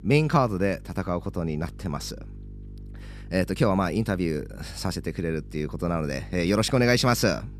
メインカードで戦うことになってます。えー、っと今日はまあインタビューさせてくれるっていうことなので、えー、よろしくお願いします。